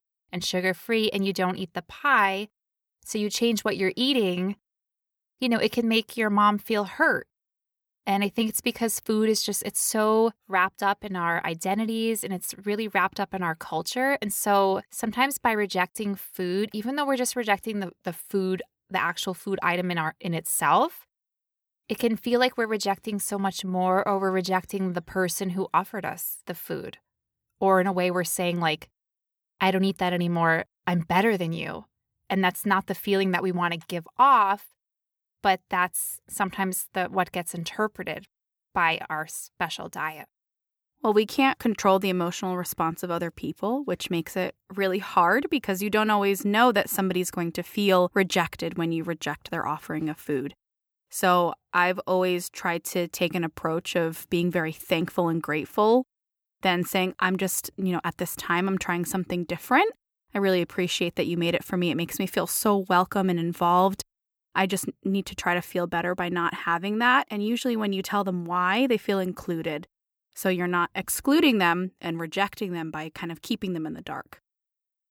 and sugar-free and you don't eat the pie so you change what you're eating you know it can make your mom feel hurt and i think it's because food is just it's so wrapped up in our identities and it's really wrapped up in our culture and so sometimes by rejecting food even though we're just rejecting the, the food the actual food item in our in itself it can feel like we're rejecting so much more or we're rejecting the person who offered us the food or in a way we're saying like i don't eat that anymore i'm better than you and that's not the feeling that we want to give off but that's sometimes the, what gets interpreted by our special diet well we can't control the emotional response of other people which makes it really hard because you don't always know that somebody's going to feel rejected when you reject their offering of food so i've always tried to take an approach of being very thankful and grateful than saying i'm just you know at this time i'm trying something different i really appreciate that you made it for me it makes me feel so welcome and involved i just need to try to feel better by not having that and usually when you tell them why they feel included so you're not excluding them and rejecting them by kind of keeping them in the dark